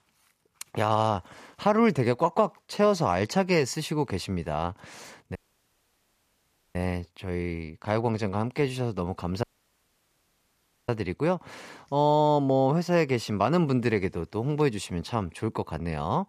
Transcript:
야, 하루를 되게 꽉꽉 채워서 알차게 쓰시고 계십니다. 네, 저희 가요광장과 함께 해주셔서 너무 감사드리고요. 어, 뭐, 회사에 계신 많은 분들에게도 또 홍보해주시면 참 좋을 것 같네요.